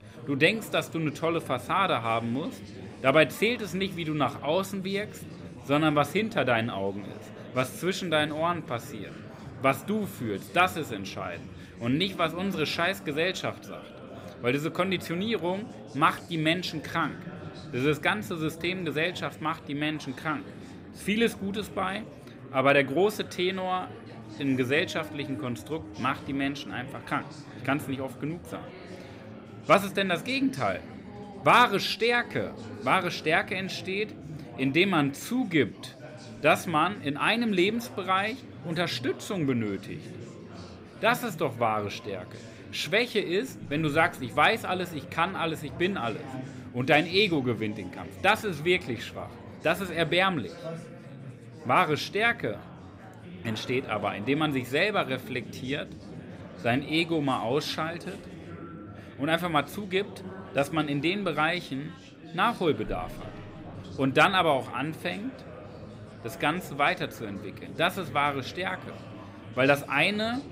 Du denkst, dass du eine tolle Fassade haben musst. Dabei zählt es nicht, wie du nach außen wirkst, sondern was hinter deinen Augen ist. Was zwischen deinen Ohren passiert. Was du fühlst, das ist entscheidend. Und nicht, was unsere Scheißgesellschaft sagt. Weil diese Konditionierung macht die Menschen krank. Das, ist das ganze System Gesellschaft macht die Menschen krank. Ist vieles Gutes bei, aber der große Tenor im gesellschaftlichen Konstrukt macht die Menschen einfach krank. Ich kann es nicht oft genug sagen. Was ist denn das Gegenteil? Wahre Stärke, wahre Stärke entsteht, indem man zugibt, dass man in einem Lebensbereich Unterstützung benötigt. Das ist doch wahre Stärke. Schwäche ist, wenn du sagst, ich weiß alles, ich kann alles, ich bin alles. Und dein Ego gewinnt den Kampf. Das ist wirklich schwach. Das ist erbärmlich. Wahre Stärke entsteht aber, indem man sich selber reflektiert, sein Ego mal ausschaltet und einfach mal zugibt, dass man in den Bereichen Nachholbedarf hat. Und dann aber auch anfängt, das Ganze weiterzuentwickeln, das ist wahre Stärke. Weil das eine,